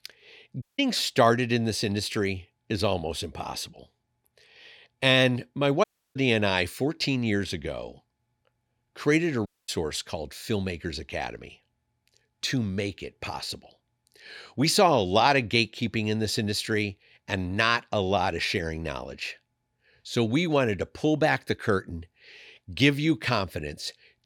Getting started in this industry is almost impossible. And my wife Lydia and I, 14 years ago, created a resource called Filmmakers Academy to make it possible. We saw a lot of gatekeeping in this industry and not a lot of sharing knowledge. So we wanted to pull back the curtain. Give you confidence,